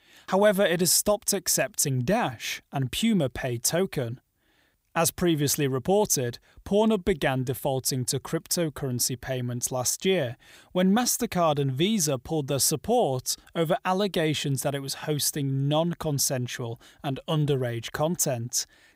However, it has stopped accepting Dash and Puma Pay token. As previously reported, Pornhub began defaulting to cryptocurrency payments last year when MasterCard and Visa pulled their support over allegations that it was hosting non consensual and underage content,